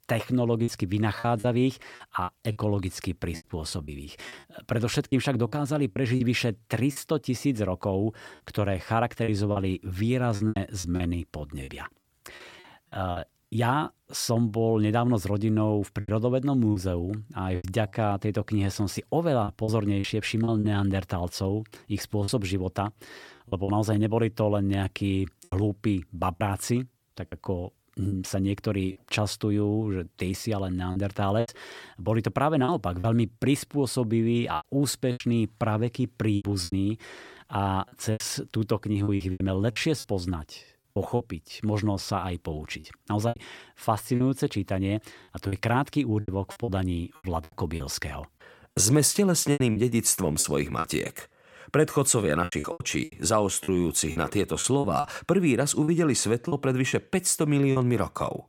technologicky vynachádzavých a ekologicky prispôsobivých. všetkým však dokázali prežiť vyše 300 tisíc rokov, ktoré charakterizovali výrazné zmeny podnebia. Ja som bol nedávno s rodinou v Prírodovednom múzeu a aj vďaka tejto knihe som si oveľa pozornejšie všimal neandertálcov, ich spôsob života, lebo naozaj neboli to len nejakí hlúpi babráci, tak ako sa niektorí častujú, že ty si ale neandertálec. Boli to práve naopak veľmi prispôsobiví a úspešní, praveky príbuzní a cez túto knihu ich vieme lepšie spoznať pochopiť, možno sa aj poučiť. Naozaj fascinujúce čítanie a tu je krátky úryvok v podaní Vlada Kobielského. Sme stelesneným dedictvom svojich matiek. Predchodcovia našich očí, zaostrujúcich na tieto slova, prvý raz uvideli svetlo pred vyše 500 miliónmi rokov.